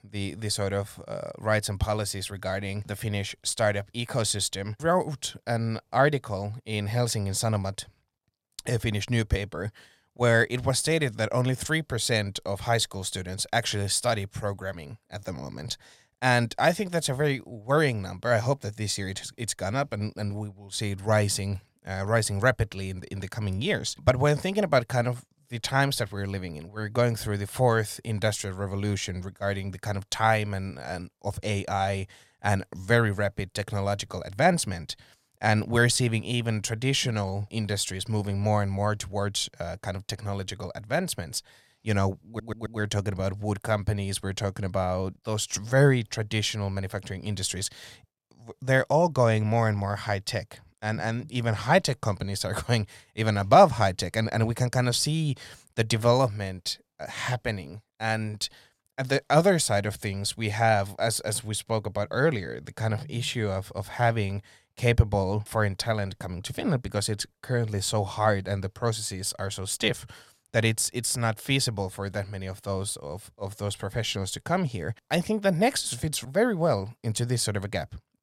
the, the sort of uh, rights and policies regarding the finnish startup ecosystem wrote an article in helsingin sanomat a finnish newspaper where it was stated that only 3% of high school students actually study programming at the moment and I think that's a very worrying number. I hope that this year it has, it's gone up, and, and we will see it rising, uh, rising rapidly in the, in the coming years. But when thinking about kind of the times that we're living in, we're going through the fourth industrial revolution regarding the kind of time and, and of AI and very rapid technological advancement, and we're seeing even traditional industries moving more and more towards uh, kind of technological advancements you know we're talking about wood companies we're talking about those tr- very traditional manufacturing industries they're all going more and more high tech and and even high tech companies are going even above high tech and, and we can kind of see the development uh, happening and at the other side of things we have as as we spoke about earlier the kind of issue of, of having capable foreign talent coming to finland because it's currently so hard and the processes are so stiff that it's it's not feasible for that many of those of of those professionals to come here. I think that next fits very well into this sort of a gap